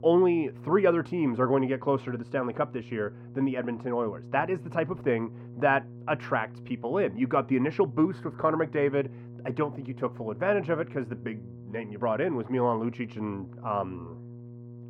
only three other teams are going to get closer to the Stanley Cup this year than the Edmonton Oilers. That is the type of thing that attracts people in. You got the initial boost with Connor McDavid. I don't think you took full advantage of it because the big name you brought in was Milan Lucic and. Um,